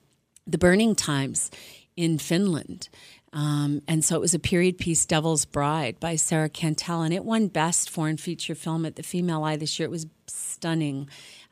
the burning times in Finland, um, and so it was a period piece, "Devil's Bride" by Sarah Cantell, and it won best foreign feature film at the Female Eye this year. It was stunning,